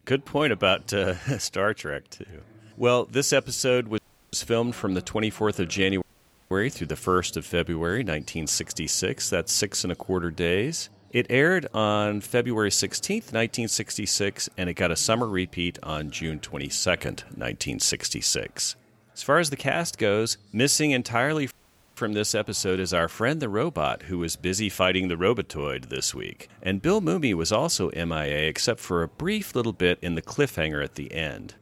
Good point about uh, Star Trek, too. Well, this episode was filmed from the 24th of January through the 1st of February, 1966. That's six and a quarter days. It aired on February 16th, 1966, and it got a summer repeat on June 22nd, 1966. As far as the cast goes, missing entirely from this episode is our friend the robot who was busy fighting the robotoid this week. And Bill Moomy was also MIA except for a brief little bit in the cliffhanger at the end.